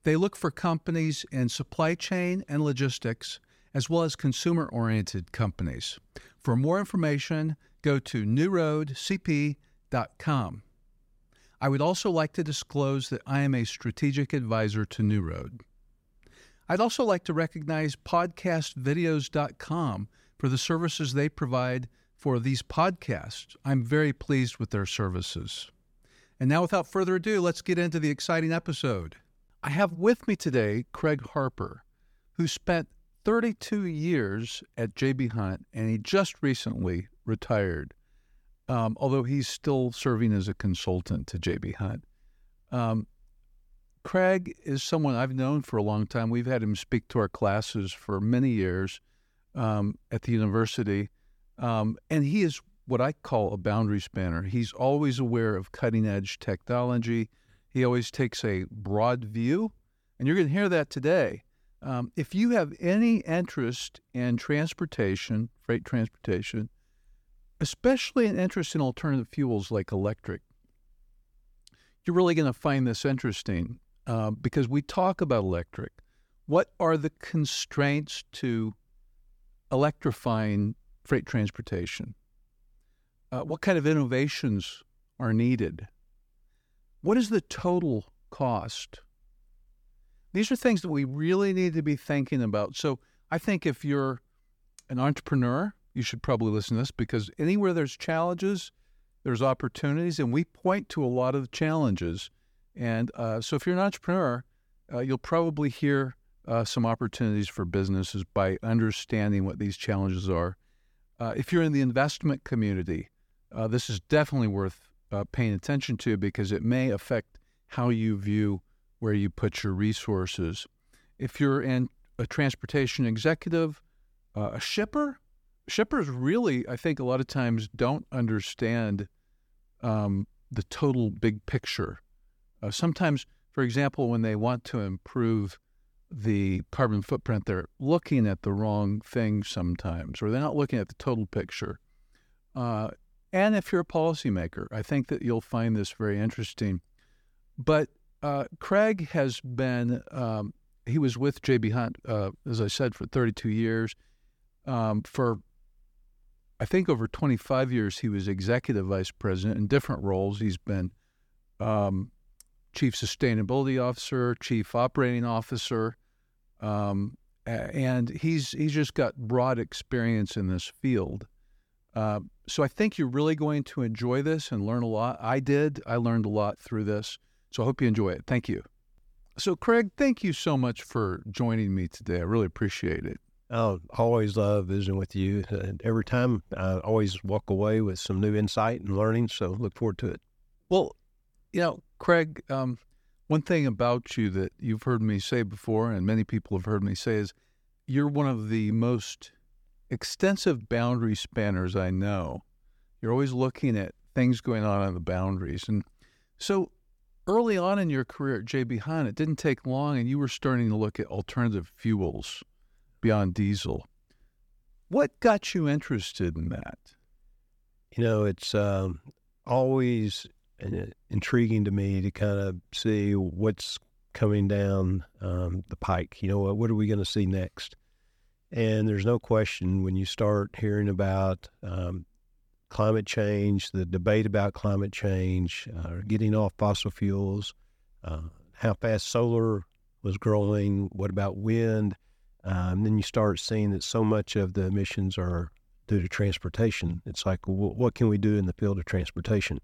They look for companies in supply chain and logistics, as well as consumer-oriented companies. For more information, go to New Road CP. Dot com I would also like to disclose that I am a strategic advisor to New Road. I'd also like to recognize podcastvideos.com for the services they provide for these podcasts. I'm very pleased with their services. And now without further ado, let's get into the exciting episode. I have with me today Craig Harper, who spent 32 years at JB Hunt and he just recently retired. Um, although he's still serving as a consultant to JB Hunt. Um, Craig is someone I've known for a long time. We've had him speak to our classes for many years um, at the university. Um, and he is what I call a boundary spanner. He's always aware of cutting edge technology, he always takes a broad view. And you're going to hear that today. Um, if you have any interest in transportation, freight transportation, especially an interest in alternative fuels like electric you're really going to find this interesting uh, because we talk about electric what are the constraints to electrifying freight transportation uh, what kind of innovations are needed what is the total cost these are things that we really need to be thinking about so i think if you're an entrepreneur you should probably listen to this because anywhere there's challenges, there's opportunities, and we point to a lot of the challenges. And uh, so, if you're an entrepreneur, uh, you'll probably hear uh, some opportunities for businesses by understanding what these challenges are. Uh, if you're in the investment community, uh, this is definitely worth uh, paying attention to because it may affect how you view where you put your resources. If you're in a transportation executive, uh, a shipper, Shippers really, I think, a lot of times don't understand um, the total big picture. Uh, sometimes, for example, when they want to improve the carbon footprint, they're looking at the wrong thing sometimes, or they're not looking at the total picture. Uh, and if you're a policymaker, I think that you'll find this very interesting. But uh, Craig has been, um, he was with J.B. Hunt, uh, as I said, for 32 years. Um, for... I think over 25 years he was executive vice president in different roles. He's been um, chief sustainability officer, chief operating officer, um, and he's he's just got broad experience in this field. Uh, so I think you're really going to enjoy this and learn a lot. I did. I learned a lot through this. So I hope you enjoy it. Thank you. So Craig, thank you so much for joining me today. I really appreciate it. I always love visiting with you. Uh, every time I always walk away with some new insight and learning. So look forward to it. Well, you know, Craig, um, one thing about you that you've heard me say before, and many people have heard me say, is you're one of the most extensive boundary spanners I know. You're always looking at things going on on the boundaries. And so early on in your career at JB Hunt, it didn't take long, and you were starting to look at alternative fuels. Beyond diesel. What got you interested in that? You know, it's uh, always an, uh, intriguing to me to kind of see what's coming down um, the pike. You know, what, what are we going to see next? And there's no question when you start hearing about um, climate change, the debate about climate change, uh, getting off fossil fuels, uh, how fast solar was growing, what about wind? And um, then you start seeing that so much of the emissions are due to transportation. It's like, well, what can we do in the field of transportation?